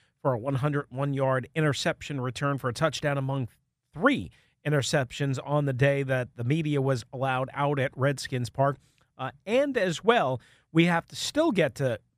for a one hundred one yard interception return for a touchdown, among three interceptions on the day that the media was allowed out at Redskins Park. Uh, and as well, we have to still get to